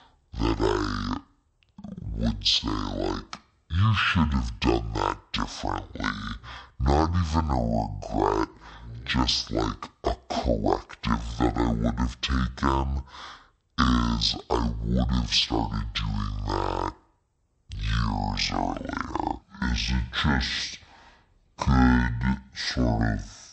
that i would say like you should have done that differently not even a regret mm-hmm. just like a corrective that i would have taken is i would have started doing that years earlier is it just good sort of